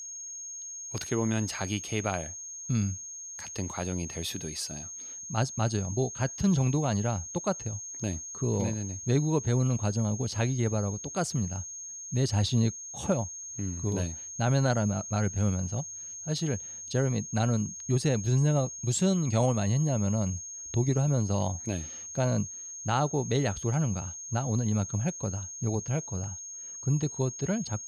어떻게 보면 자기 개발 음. 같은 과정이 될 수도 있어요. 마, 맞아요. 뭐 같은 정도가 아니라 똑같아요. 네. 그 네네네. 외국어 배우는 과정하고 자기 개발하고 똑같습니다. 내 자신이 커요. 음, 그 네. 남의 나라 마, 말을 배우면서 사실제롬미 나는 요새 무슨 생각, 무슨 경험을 많이 했냐면은 독일어 하면서 네. 그러니까는 나하고 매일 약속을 하는가? 나 오늘 이만큼 할 거다. 요것들할 거다. 근데 그것들을